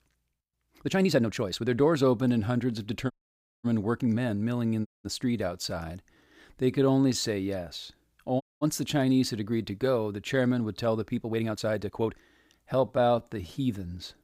The Chinese had no choice. With their doors open and hundreds of determined working men milling in the street outside, they could only say yes. Once the Chinese had agreed to go, the chairman would tell the people waiting outside to, quote, help out the heathens.